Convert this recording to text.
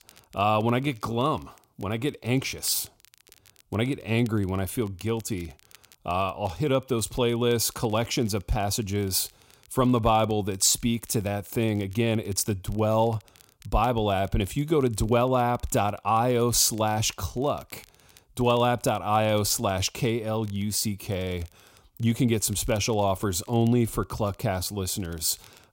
Uh, when I get glum, when I get anxious, when I get angry, when I feel guilty, uh, I'll hit up those playlists—collections of passages from the Bible that speak to that thing. Again, it's the Dwell. Bible app, and if you go to DwellApp.io/cluck, DwellApp.io/kluck, you can get some special offers only for Cluckcast listeners.